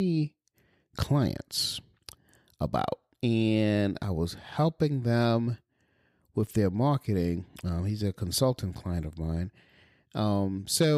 clients about, and I was helping them with their marketing. Um, he's a consultant client of mine, um, so